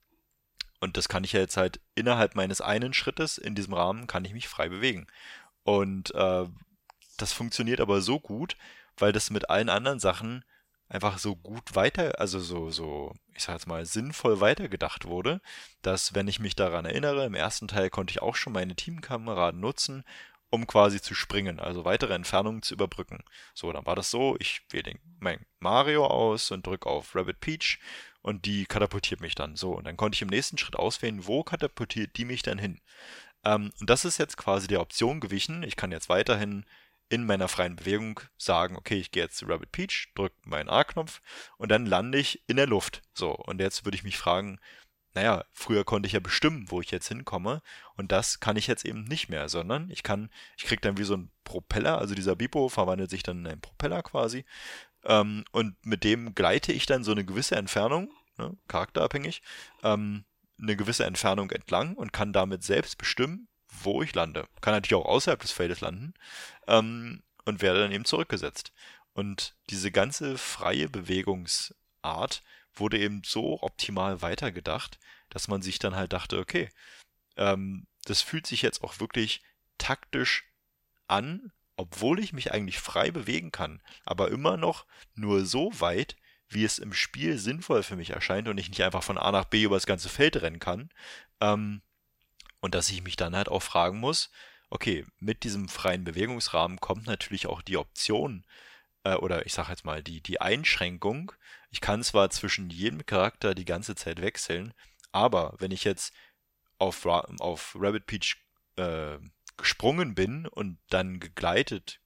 und das kann ich ja jetzt halt innerhalb meines einen Schrittes in diesem Rahmen kann ich mich frei bewegen und äh, das funktioniert aber so gut, weil das mit allen anderen Sachen einfach so gut weiter, also so, so, ich sag jetzt mal, sinnvoll weitergedacht wurde, dass, wenn ich mich daran erinnere, im ersten Teil konnte ich auch schon meine Teamkameraden nutzen, um quasi zu springen, also weitere Entfernungen zu überbrücken. So, dann war das so, ich wähle mein Mario aus und drücke auf Rabbit Peach und die katapultiert mich dann. So, und dann konnte ich im nächsten Schritt auswählen, wo katapultiert die mich dann hin. Ähm, und das ist jetzt quasi der Option gewichen. Ich kann jetzt weiterhin in meiner freien Bewegung sagen, okay, ich gehe jetzt zu Rabbit Peach, drücke meinen A-Knopf und dann lande ich in der Luft. So und jetzt würde ich mich fragen, naja, früher konnte ich ja bestimmen, wo ich jetzt hinkomme und das kann ich jetzt eben nicht mehr, sondern ich kann, ich krieg dann wie so ein Propeller, also dieser Bipo verwandelt sich dann in einen Propeller quasi ähm, und mit dem gleite ich dann so eine gewisse Entfernung, ne, charakterabhängig, ähm, eine gewisse Entfernung entlang und kann damit selbst bestimmen wo ich lande. Kann natürlich auch außerhalb des Feldes landen ähm, und werde dann eben zurückgesetzt. Und diese ganze freie Bewegungsart wurde eben so optimal weitergedacht, dass man sich dann halt dachte, okay, ähm, das fühlt sich jetzt auch wirklich taktisch an, obwohl ich mich eigentlich frei bewegen kann, aber immer noch nur so weit, wie es im Spiel sinnvoll für mich erscheint und ich nicht einfach von A nach B über das ganze Feld rennen kann. Ähm, und dass ich mich dann halt auch fragen muss, okay, mit diesem freien Bewegungsrahmen kommt natürlich auch die Option, äh, oder ich sage jetzt mal, die, die Einschränkung. Ich kann zwar zwischen jedem Charakter die ganze Zeit wechseln, aber wenn ich jetzt auf, auf Rabbit Peach äh, gesprungen bin und dann gegleitet,